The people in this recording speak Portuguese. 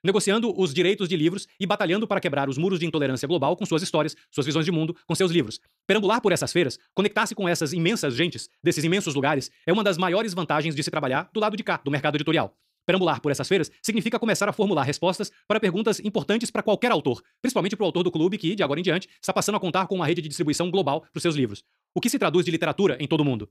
negociando os direitos de livros e batalhando para quebrar os muros de intolerância global com suas histórias, suas visões de mundo, com seus livros. Perambular por essas feiras, conectar-se com essas imensas gentes desses imensos lugares, é uma das maiores vantagens de se trabalhar do lado de cá, do mercado editorial. Perambular por essas feiras significa começar a formular respostas para perguntas importantes para qualquer autor, principalmente para o autor do clube que, de agora em diante, está passando a contar com uma rede de distribuição global para os seus livros. O que se traduz de literatura em todo o mundo?